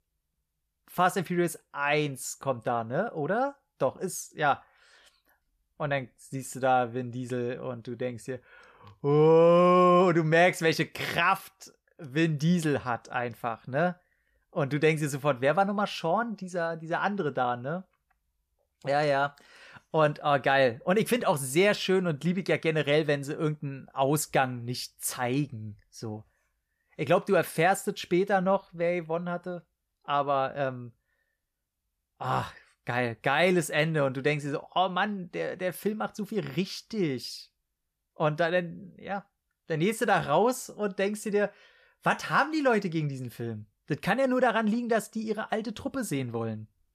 Fast and Furious 1 kommt da ne oder doch ist ja und dann siehst du da Vin Diesel und du denkst dir oh du merkst welche Kraft Win Diesel hat einfach ne und du denkst dir sofort wer war noch mal Sean dieser dieser andere da ne ja ja und oh geil und ich finde auch sehr schön und liebig ja generell wenn sie irgendeinen Ausgang nicht zeigen so ich glaube du erfährst es später noch wer gewonnen hatte aber ähm ach geil geiles Ende und du denkst dir so oh Mann der, der Film macht so viel richtig und dann ja dann gehst du da raus und denkst dir was haben die Leute gegen diesen Film das kann ja nur daran liegen dass die ihre alte Truppe sehen wollen